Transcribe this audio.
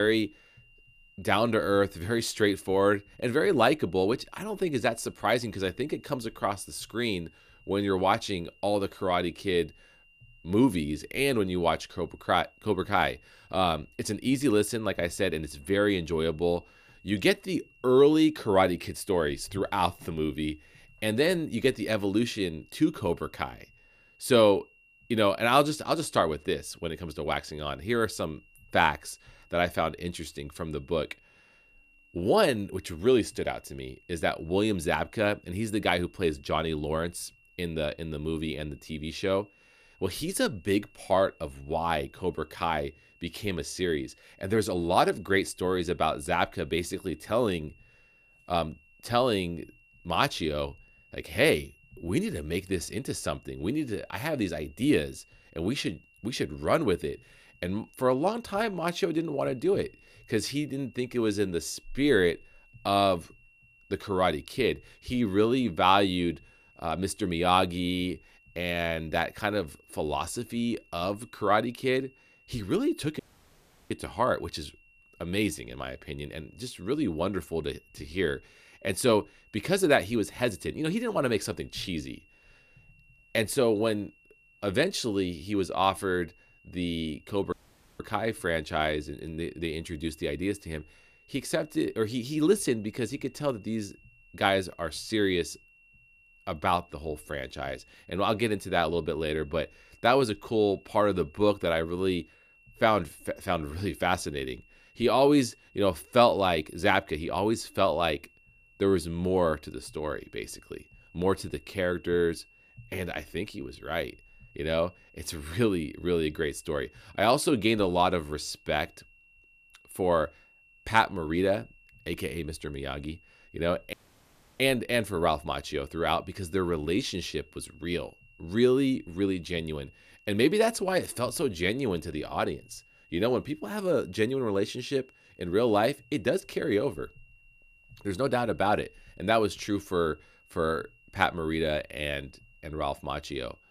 down to earth, very straightforward and very likable, which I don't think is that surprising because I think it comes across the screen when you're watching all the karate Kid movies and when you watch Cobra Kai. Um, it's an easy listen like I said and it's very enjoyable. You get the early karate kid stories throughout the movie and then you get the evolution to Cobra Kai. So, you know, and I'll just I'll just start with this when it comes to waxing on. Here are some facts that I found interesting from the book. One which really stood out to me is that William Zabka and he's the guy who plays Johnny Lawrence in the in the movie and the TV show. Well, he's a big part of why Cobra Kai became a series, and there's a lot of great stories about zapka basically telling, um, telling Machio, like, "Hey, we need to make this into something. We need to. I have these ideas, and we should we should run with it." And for a long time, Machio didn't want to do it because he didn't think it was in the spirit of the Karate Kid. He really valued uh, Mr. Miyagi. And that kind of philosophy of Karate Kid, he really took it to heart, which is amazing in my opinion and just really wonderful to, to hear. And so, because of that, he was hesitant. You know, he didn't want to make something cheesy. And so, when eventually he was offered the Cobra Kai franchise and, and they, they introduced the ideas to him, he accepted or he, he listened because he could tell that these guys are serious about the whole franchise. And I'll get into that a little bit later, but that was a cool part of the book that I really found found really fascinating. He always, you know, felt like Zapka, he always felt like there was more to the story basically, more to the characters, and I think he was right, you know? It's really really a great story. I also gained a lot of respect for Pat Marita, aka Mr. Miyagi. You know, and and for Ralph Macchio throughout because their relationship was real, really, really genuine, and maybe that's why it felt so genuine to the audience. You know, when people have a genuine relationship in real life, it does carry over. There's no doubt about it, and that was true for for Pat Morita and and Ralph Macchio.